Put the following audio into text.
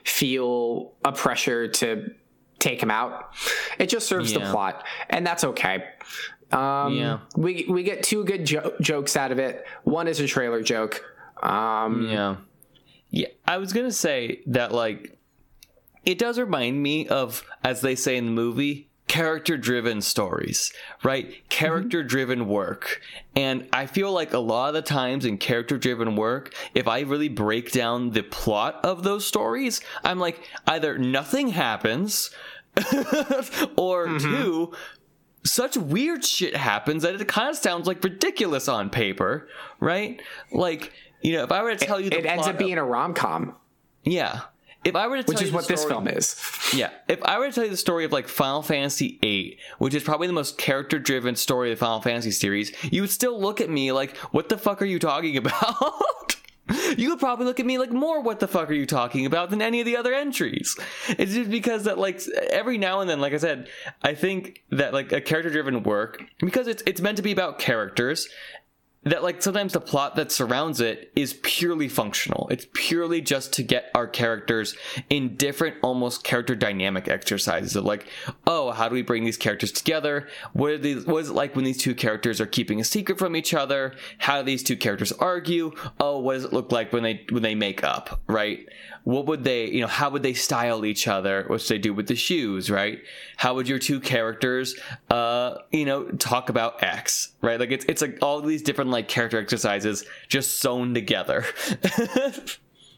feel a pressure to take him out it just serves yeah. the plot and that's okay um yeah. we we get two good jo- jokes out of it one is a trailer joke um yeah yeah i was going to say that like it does remind me of as they say in the movie character driven stories right character driven mm-hmm. work and I feel like a lot of the times in character-driven work, if I really break down the plot of those stories, I'm like either nothing happens, or mm-hmm. two, such weird shit happens that it kind of sounds like ridiculous on paper, right? Like you know, if I were to tell you, the it ends plot up of, being a rom com. Yeah, if I were to, tell which you is the what story, this film is. Yeah, if I were to tell you the story of like Final Fantasy VIII. Which is probably the most character driven story of the Final Fantasy series, you would still look at me like, What the fuck are you talking about? you would probably look at me like, More what the fuck are you talking about than any of the other entries. It's just because that, like, every now and then, like I said, I think that, like, a character driven work, because it's, it's meant to be about characters that like sometimes the plot that surrounds it is purely functional it's purely just to get our characters in different almost character dynamic exercises of like oh how do we bring these characters together What are these, what is it like when these two characters are keeping a secret from each other how do these two characters argue oh what does it look like when they when they make up right what would they you know how would they style each other what should they do with the shoes right how would your two characters uh, you know, talk about X, right? Like it's it's like all of these different like character exercises just sewn together,